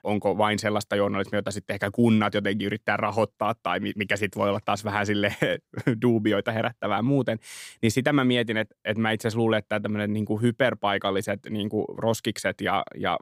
onko vain sellaista journalismia, jota sitten ehkä kunnat jotenkin yrittää rahoittaa tai mikä sitten voi olla taas vähän sille duubioita herättävää muuten. Niin sitä mä mietin, että, että mä itse asiassa luulen, että tämä tämmöinen niin kuin hyperpaikalliset niin kuin roskikset ja, ja,